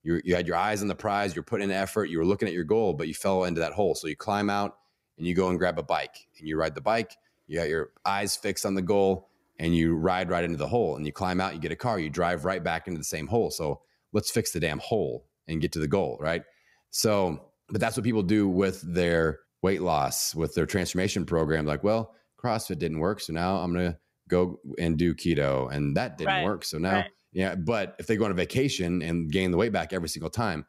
you, you had your eyes on the prize, you're putting in effort, you were looking at your goal, but you fell into that hole. So you climb out and you go and grab a bike and you ride the bike, you got your eyes fixed on the goal, and you ride right into the hole. And you climb out, you get a car, you drive right back into the same hole. So let's fix the damn hole and get to the goal, right? So, but that's what people do with their weight loss, with their transformation program. Like, well, CrossFit didn't work, so now I'm gonna go and do keto, and that didn't right. work. So now right yeah but if they go on a vacation and gain the weight back every single time,